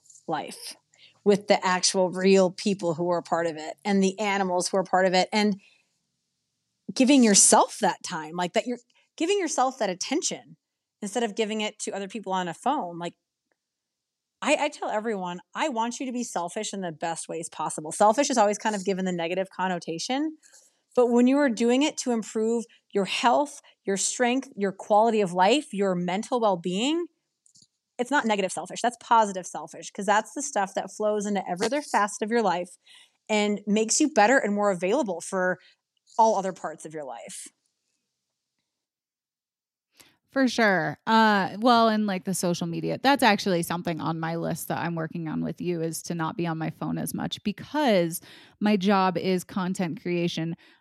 life with the actual real people who are a part of it and the animals who are a part of it and giving yourself that time, like that you're giving yourself that attention instead of giving it to other people on a phone. Like, I, I tell everyone, I want you to be selfish in the best ways possible. Selfish is always kind of given the negative connotation. But when you are doing it to improve your health, your strength, your quality of life, your mental well being, it's not negative selfish. That's positive selfish because that's the stuff that flows into every other facet of your life and makes you better and more available for all other parts of your life. For sure, uh well, and like the social media that's actually something on my list that I'm working on with you is to not be on my phone as much because my job is content creation.